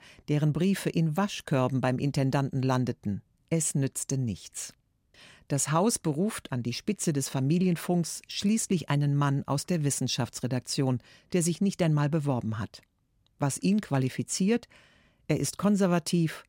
deren Briefe in Waschkörben beim Intendanten landeten. Es nützte nichts. Das Haus beruft an die Spitze des Familienfunks schließlich einen Mann aus der Wissenschaftsredaktion, der sich nicht einmal beworben hat. Was ihn qualifiziert? Er ist konservativ